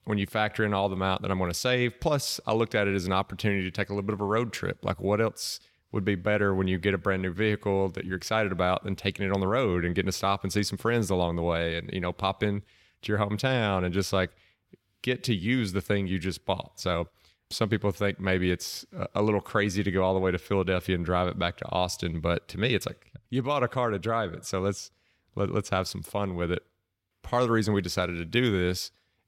when you factor in all the amount that I'm going to save, plus I looked at it as an opportunity to take a little bit of a road trip. Like what else would be better when you get a brand new vehicle that you're excited about than taking it on the road and getting to stop and see some friends along the way and you know pop in to your hometown and just like get to use the thing you just bought. So some people think maybe it's a little crazy to go all the way to Philadelphia and drive it back to Austin, but to me it's like you bought a car to drive it. So let's let, let's have some fun with it. Part of the reason we decided to do this